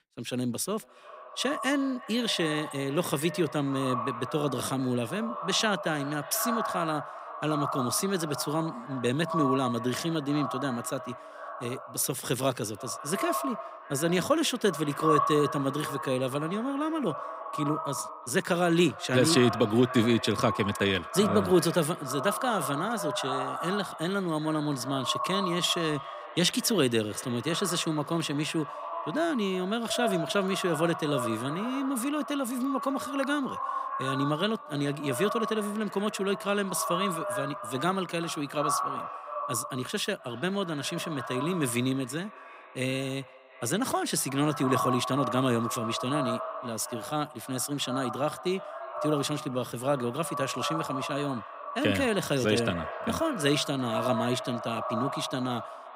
משלם בסוף. שאין עיר שלא חוויתי אותם בתור הדרכה מעולה, והם בשעתיים מאפסים אותך על המקום, עושים את זה בצורה באמת מעולה, מדריכים מדהימים, אתה יודע, מצאתי. בסוף חברה כזאת, אז זה כיף לי. אז אני יכול לשוטט ולקרוא את, את המדריך וכאלה, אבל אני אומר למה לא. כאילו, אז זה קרה לי, שאני... יש איזושהי התבגרות טבעית שלך כמטייל. זה התבגרות, זה דווקא ההבנה הזאת שאין לך, לנו המון המון זמן, שכן יש, יש קיצורי דרך. זאת אומרת, יש איזשהו מקום שמישהו... אתה יודע, אני אומר עכשיו, אם עכשיו מישהו יבוא לתל אביב, אני מביא לו את תל אביב ממקום אחר לגמרי. אני מראה לו, אני אביא אותו לתל אביב למקומות שהוא לא יקרא להם בספרים, ו, ואני, וגם על כאלה שהוא יקרא בס אז אני חושב שהרבה מאוד אנשים שמטיילים מבינים את זה. אז זה נכון שסגנון הטיול יכול להשתנות, גם היום הוא כבר משתנה. אני, להזכירך, לפני 20 שנה הדרכתי, הטיול הראשון שלי בחברה הגיאוגרפית היה 35 יום. כן, אין כאלה חיות. זה השתנה. כן. נכון, זה השתנה, הרמה השתנתה, הפינוק השתנה,